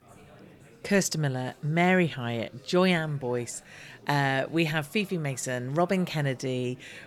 Kirsten Miller, Mary Hyatt, Joanne Boyce, uh, we have Fifi Mason, Robin Kennedy,